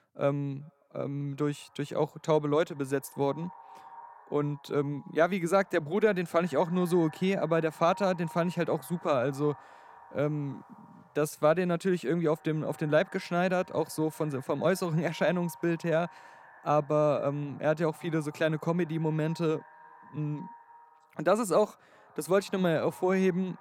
Ähm, ähm, durch, durch auch taube Leute besetzt worden. Und ähm, ja, wie gesagt, der Bruder, den fand ich auch nur so okay, aber der Vater, den fand ich halt auch super. Also, ähm, das war der natürlich irgendwie auf, dem, auf den Leib geschneidert, auch so von, vom äußeren Erscheinungsbild her. Aber ähm, er hatte auch viele so kleine Comedy-Momente. Und das ist auch, das wollte ich nochmal hervorheben,